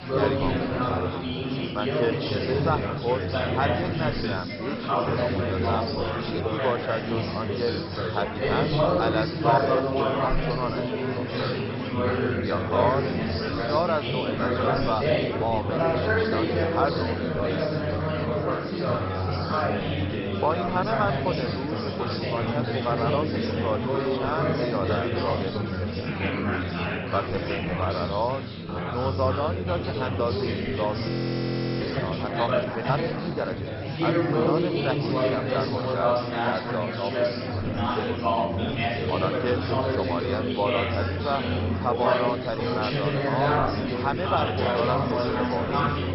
گریبان بدرانند من که به سهم خود هرگز ندیدم که یک شکل نامنتظم چیزی باشد جز آنکه طبیعت عل از ظاهر آنچنانش میخواهد. ریاکار بیزار از نوع بشر و عامل ششدانگ هر نوع رزالتی با این همه من خود امروز به پشتیبانی از مقررات افراطی چند ایالت راغب نیستم. بر طبق این مقررات، نوزادانی را که اندازه زاویهشان حتی به قدر نیم درجه از میزان صحیح کمتر باشد در جا نابود می کنند. حالان که شماری از والاترین و تواناترین مردان ما همه برخوردار از نبوغ واقعی